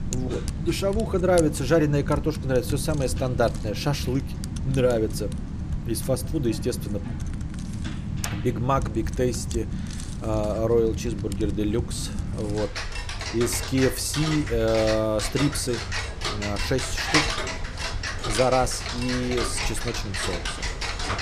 Вот шавуха нравится, жареная картошка нравится, все самое стандартное, шашлык нравится из фастфуда естественно. Биг Мак, Биг Tasty, де Люкс, Делюкс. Из КФС э, стрипсы 6 штук за раз и с чесночным соусом.